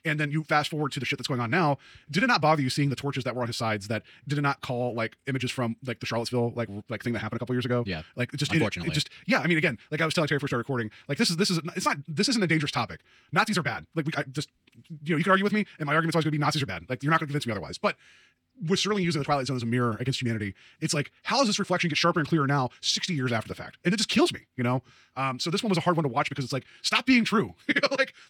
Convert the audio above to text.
and then you fast forward to the shit that's going on now. Did it not bother you seeing the torches that were on his sides? That did it not call like images from like the Charlottesville like like thing that happened a couple of years ago? Yeah, like it just unfortunately, it, it just yeah. I mean, again, like I was telling Terry before start started recording, like this is this is it's not this isn't a dangerous topic. Nazis are bad. Like we, I just you know, you could argue with me, and my argument's always going to be Nazis are bad. Like you're not going to convince me otherwise, but. With Serling using the Twilight Zone as a mirror against humanity, it's like, how does this reflection get sharper and clearer now, 60 years after the fact? And it just kills me, you know? Um, so this one was a hard one to watch because it's like, stop being true. you know, like